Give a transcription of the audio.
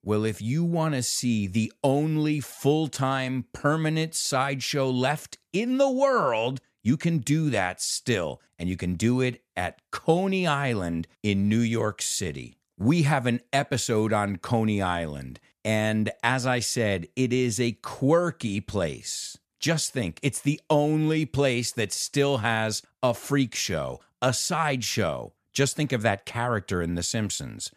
Well, if you wanna see the only full time permanent sideshow left in the world, you can do that still, and you can do it at Coney Island in New York City. We have an episode on Coney Island, and as I said, it is a quirky place. Just think, it's the only place that still has a freak show, a sideshow. Just think of that character in The Simpsons.